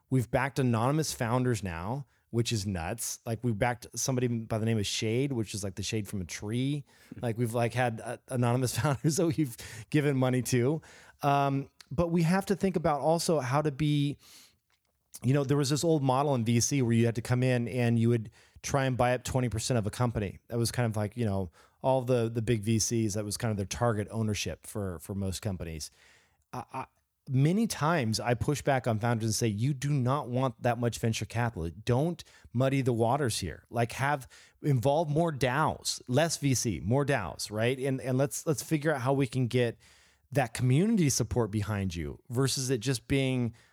we've backed anonymous founders now which is nuts like we've backed somebody by the name of shade which is like the shade from a tree mm-hmm. like we've like had a, anonymous founders that we've given money to um, but we have to think about also how to be you know there was this old model in vc where you had to come in and you would try and buy up 20% of a company that was kind of like you know all the the big vcs that was kind of their target ownership for for most companies I, I, many times i push back on founders and say you do not want that much venture capital don't muddy the waters here like have involve more daos less vc more daos right and and let's let's figure out how we can get that community support behind you versus it just being